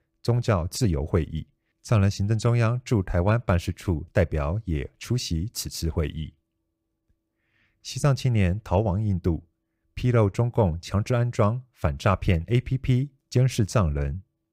宗教自由会议。藏人行政中央驻台湾办事处代表也出席此次会议。西藏青年逃亡印度，披露中共强制安装反诈骗 APP 监视藏人